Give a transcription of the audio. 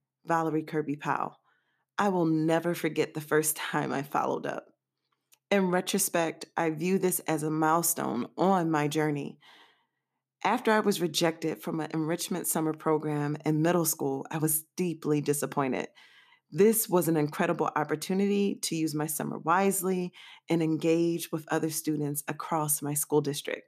Valerie Kirby Powell. I will never forget the first time I followed up. In retrospect, I view this as a milestone on my journey. After I was rejected from an enrichment summer program in middle school, I was deeply disappointed. This was an incredible opportunity to use my summer wisely and engage with other students across my school district.